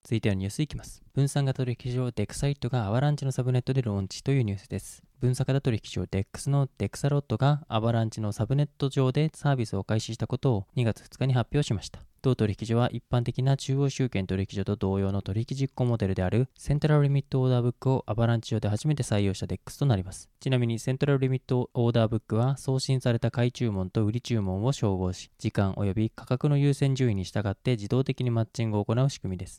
続いてのニュースいきます分散型取引所デックサイトがアバランチのサブネットでローンチというニュースです分散型取引所デックスのデクサロットがアバランチのサブネット上でサービスを開始したことを2月2日に発表しましたト取引所は一般的な中央集権取引所と同様の取引実行モデルであるセントラルリミットオーダーブックをアバランチ所で初めて採用した DEX となりますちなみにセントラルリミットオーダーブックは送信された買い注文と売り注文を照合し時間及び価格の優先順位に従って自動的にマッチングを行う仕組みで